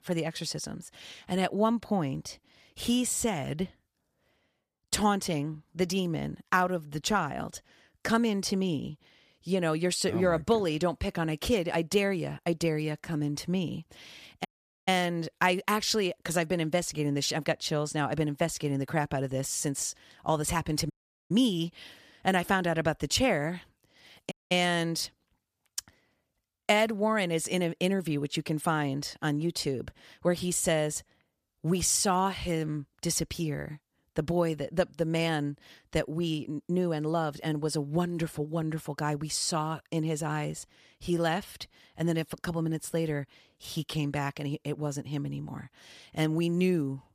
for the exorcisms, and at one point, he said, taunting the demon out of the child, Come into me. You know, you're, so, oh you're a bully. God. Don't pick on a kid. I dare you. I dare you. Come into me. And I actually, because I've been investigating this, I've got chills now. I've been investigating the crap out of this since all this happened to me. And I found out about the chair, and Ed Warren is in an interview which you can find on YouTube where he says, "We saw him disappear. the boy that the the man that we knew and loved and was a wonderful, wonderful guy. We saw in his eyes, he left, and then if a couple of minutes later, he came back and he, it wasn't him anymore. And we knew